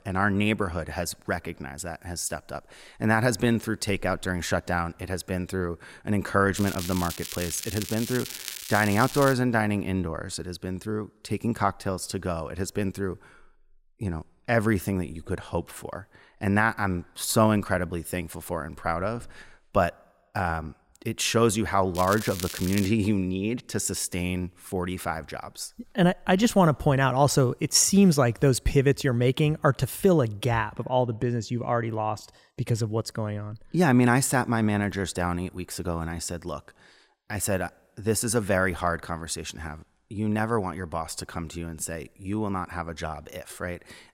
and our neighborhood has recognized that and has stepped up and that has been through takeout during shutdown it has been through an encouragement of the marketplace it has been through dining outdoors and dining indoors it has been through taking cocktails to go it has been through you know everything that you could hope for and that i'm so incredibly thankful for and proud of but um it shows you how large of the community you need to sustain 45 jobs. And I, I just want to point out also, it seems like those pivots you're making are to fill a gap of all the business you've already lost because of what's going on. Yeah. I mean, I sat my managers down eight weeks ago and I said, look, I said, this is a very hard conversation to have. You never want your boss to come to you and say, you will not have a job if, right?